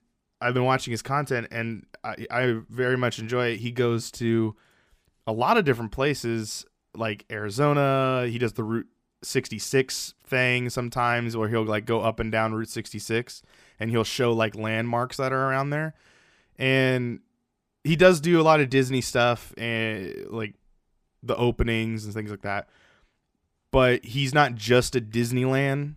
I've been watching his content and I, I very much enjoy it. He goes to a lot of different places, like Arizona. He does the route sixty six thing sometimes where he'll like go up and down route sixty six and he'll show like landmarks that are around there and he does do a lot of disney stuff and like the openings and things like that but he's not just a disneyland